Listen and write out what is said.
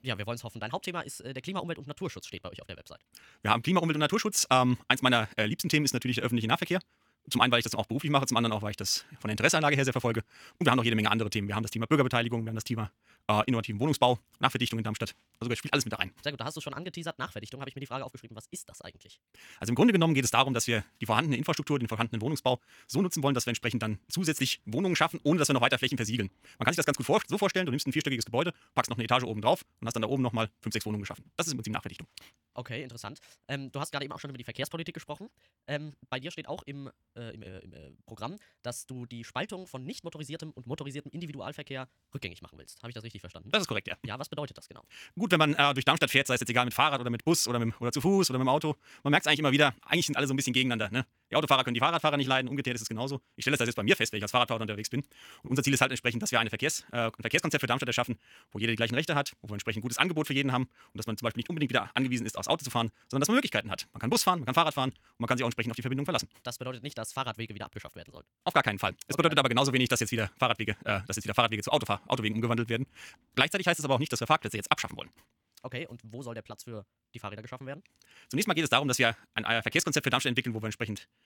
Ja, wir wollen es hoffen. Dein Hauptthema ist äh, der Klima, Umwelt und Naturschutz, steht bei euch auf der Website. Wir haben Klima, Umwelt und Naturschutz. Ähm, eins meiner äh, liebsten Themen ist natürlich der öffentliche Nahverkehr. Zum einen, weil ich das auch beruflich mache, zum anderen auch, weil ich das von der Interesseanlage her sehr verfolge. Und wir haben doch jede Menge andere Themen. Wir haben das Thema Bürgerbeteiligung, wir haben das Thema äh, innovativen Wohnungsbau, Nachverdichtung in Darmstadt. Also spielt alles mit da rein. Sehr gut, da hast du schon angeteasert, Nachverdichtung habe ich mir die Frage aufgeschrieben: Was ist das eigentlich? Also im Grunde genommen geht es darum, dass wir die vorhandene Infrastruktur, den vorhandenen Wohnungsbau so nutzen wollen, dass wir entsprechend dann zusätzlich Wohnungen schaffen, ohne dass wir noch weiter Flächen versiegeln. Man kann sich das ganz gut vor- so vorstellen: Du nimmst ein vierstöckiges Gebäude, packst noch eine Etage oben drauf und hast dann da oben nochmal fünf, sechs Wohnungen geschaffen. Das ist im Prinzip Nachverdichtung. Okay, interessant. Ähm, du hast gerade eben auch schon über die Verkehrspolitik gesprochen. Ähm, bei dir steht auch im, äh, im, äh, im äh, Programm, dass du die Spaltung von nicht motorisiertem und motorisiertem Individualverkehr rückgängig machen willst. Habe ich das richtig verstanden? Das ist korrekt, ja. Ja, was bedeutet das genau? Gut, wenn man äh, durch Darmstadt fährt, sei es jetzt egal mit Fahrrad oder mit Bus oder, mit, oder zu Fuß oder mit dem Auto, man merkt es eigentlich immer wieder, eigentlich sind alle so ein bisschen gegeneinander. Ne? Die Autofahrer können die Fahrradfahrer nicht leiden, umgekehrt ist es genauso. Ich stelle das jetzt bei mir fest, wenn ich als Fahrradfahrer unterwegs bin. Und unser Ziel ist halt entsprechend, dass wir eine Verkehrs, äh, ein Verkehrskonzept für Darmstadt erschaffen, wo jeder die gleichen Rechte hat, wo wir entsprechend ein gutes Angebot für jeden haben und dass man zum Beispiel nicht unbedingt wieder angewiesen ist, aufs Auto zu fahren, sondern dass man Möglichkeiten hat. Man kann Bus fahren, man kann Fahrrad fahren und man kann sich auch entsprechend auf die Verbindung verlassen. Das bedeutet nicht, dass Fahrradwege wieder abgeschafft werden sollten. Auf gar keinen Fall. Es okay, bedeutet also... aber genauso wenig, dass jetzt wieder Fahrradwege, äh, dass jetzt wieder Fahrradwege zu Autofahr- Autowegen umgewandelt werden. Gleichzeitig heißt es aber auch nicht, dass wir Fahrplätze jetzt abschaffen wollen. Okay, und wo soll der Platz für die Fahrräder geschaffen werden? Zunächst mal geht es darum, dass wir ein Verkehrskonzept für Darmstadt entwickeln, wo wir entsprechend äh,